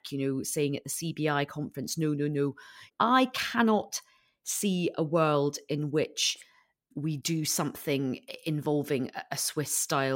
you know, saying at the CBI conference, no, no, no. I cannot see a world in which we do something involving a Swiss